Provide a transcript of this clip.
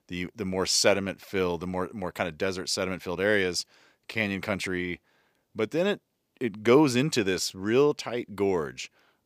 the the more sediment filled, the more more kind of desert sediment filled areas, canyon country, but then it it goes into this real tight gorge